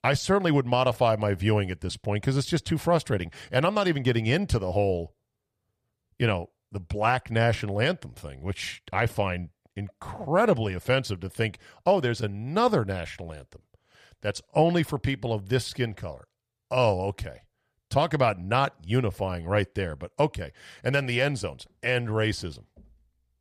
I certainly would modify my viewing at this point because it's just too frustrating. And I'm not even getting into the whole, you know, the black national anthem thing, which I find incredibly offensive to think, oh, there's another national anthem that's only for people of this skin color. Oh, okay. Talk about not unifying right there, but okay. And then the end zones end racism.